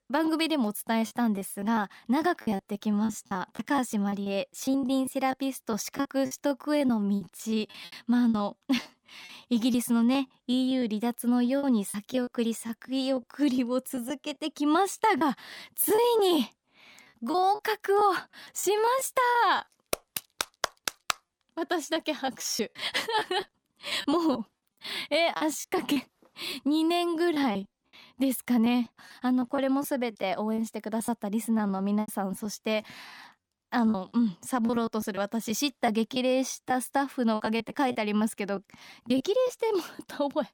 番組でもお伝えしたんですが、長くやってきました。高橋まりえ森林セラピスト資格取得への道。まあ、あの イギリスのね、EU 離脱のように先送り、先送りを続けてきましたが、ついに合格をしました。私だけ拍手 もう、え、足掛け、2年ぐらいですかね、あの、これもすべて応援してくださったリスナーの皆さん、そして、あの、うん、サボろうとする私、知った激励したスタッフのおかげって書いてありますけど、激励してもと